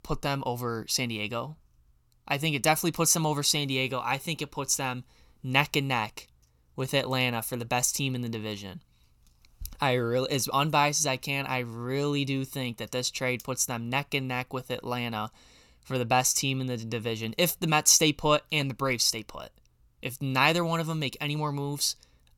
put them over San Diego? I think it definitely puts them over San Diego. I think it puts them neck and neck with Atlanta for the best team in the division. I really as unbiased as I can I really do think that this trade puts them neck and neck with Atlanta for the best team in the division. If the Mets stay put and the Braves stay put, if neither one of them make any more moves,